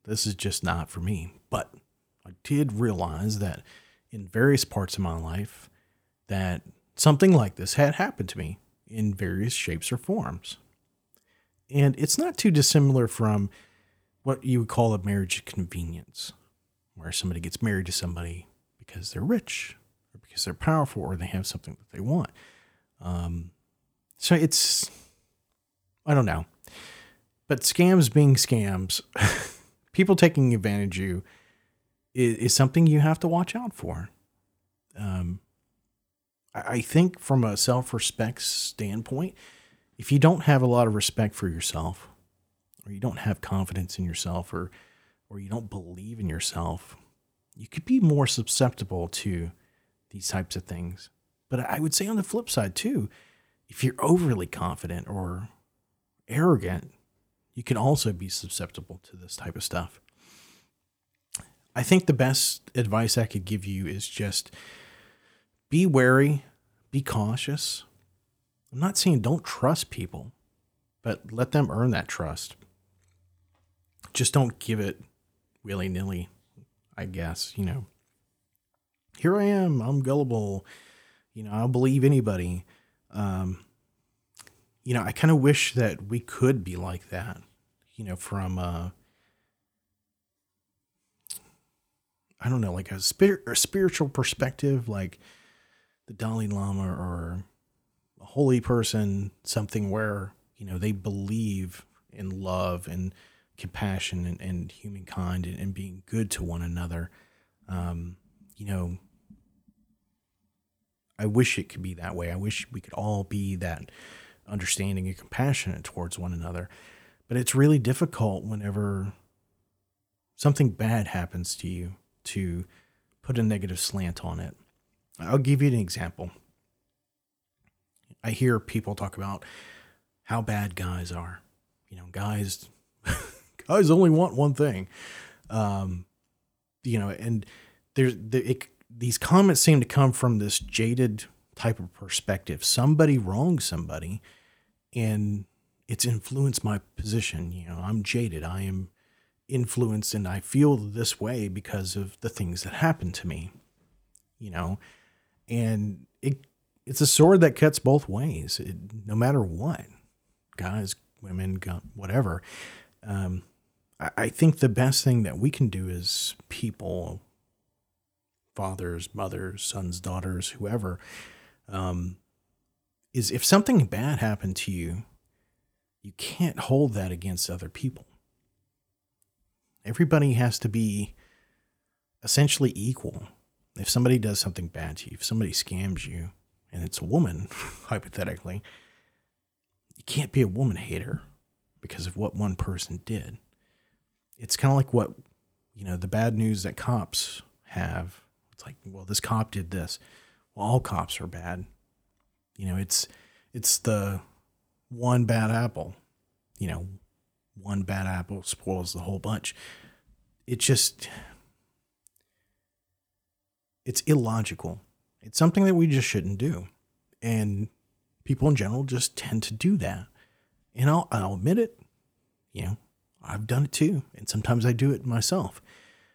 this is just not for me but i did realize that in various parts of my life that something like this had happened to me in various shapes or forms and it's not too dissimilar from what you would call a marriage convenience where somebody gets married to somebody they're rich or because they're powerful or they have something that they want um, so it's I don't know but scams being scams people taking advantage of you is, is something you have to watch out for um, I, I think from a self-respect standpoint if you don't have a lot of respect for yourself or you don't have confidence in yourself or or you don't believe in yourself you could be more susceptible to these types of things. But I would say, on the flip side, too, if you're overly confident or arrogant, you can also be susceptible to this type of stuff. I think the best advice I could give you is just be wary, be cautious. I'm not saying don't trust people, but let them earn that trust. Just don't give it willy nilly i guess you know here i am i'm gullible you know i do believe anybody um you know i kind of wish that we could be like that you know from uh i don't know like a, spir- a spiritual perspective like the dalai lama or a holy person something where you know they believe in love and Compassion and, and humankind and, and being good to one another. Um, you know, I wish it could be that way. I wish we could all be that understanding and compassionate towards one another. But it's really difficult whenever something bad happens to you to put a negative slant on it. I'll give you an example. I hear people talk about how bad guys are. You know, guys. I was only want one thing. Um, you know, and there's the, it, these comments seem to come from this jaded type of perspective. Somebody wronged somebody and it's influenced my position. You know, I'm jaded. I am influenced and I feel this way because of the things that happened to me, you know, and it, it's a sword that cuts both ways, it, no matter what. Guys, women, gun, whatever. Um, I think the best thing that we can do as people, fathers, mothers, sons, daughters, whoever, um, is if something bad happened to you, you can't hold that against other people. Everybody has to be essentially equal. If somebody does something bad to you, if somebody scams you, and it's a woman, hypothetically, you can't be a woman hater because of what one person did. It's kind of like what you know the bad news that cops have it's like, well, this cop did this. Well, all cops are bad. you know it's it's the one bad apple, you know, one bad apple spoils the whole bunch. It's just it's illogical. It's something that we just shouldn't do, and people in general just tend to do that, and I'll, I'll admit it, you know. I've done it too, and sometimes I do it myself,